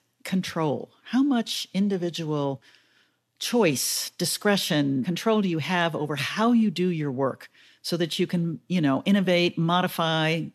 control. How much individual choice, discretion, control do you have over how you do your work so that you can, you know, innovate, modify